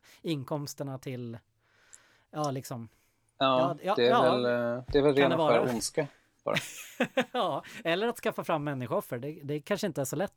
inkomsterna till? Ja, liksom. Ja, det är ja, väl, ja. väl ja. rena en ondska bara. ja, eller att skaffa fram människor? För det, det kanske inte är så